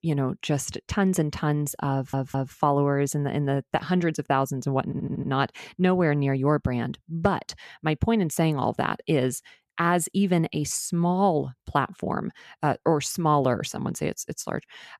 you know just tons and tons of followers and the in the, the hundreds of thousands and whatnot. Nowhere near your brand, but my point in saying all that is as even a small platform uh, or smaller someone say it's, it's large